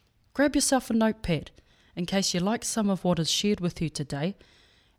Grab yourself a notepad in case you like some of what is shared with you today.